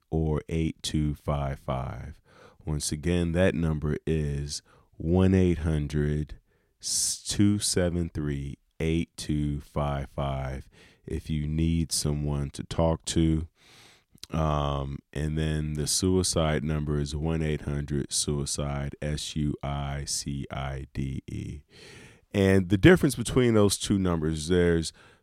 or 8255. Once again, that number is 1 800 273 8255 if you need someone to talk to. Um, and then the suicide number is 1 800 suicide, S U I C I D E. And the difference between those two numbers, there's